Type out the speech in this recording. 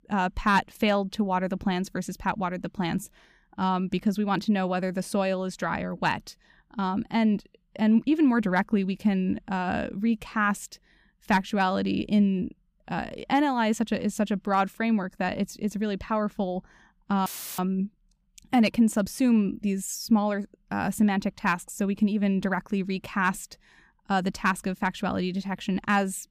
uh, Pat failed to water the plants versus Pat watered the plants, um, because we want to know whether the soil is dry or wet, um, and and even more directly, we can uh, recast factuality in uh, NLI is such a is such a broad framework that it's it's really powerful, um, and it can subsume these smaller uh, semantic tasks. So we can even directly recast. Uh, the task of factuality detection as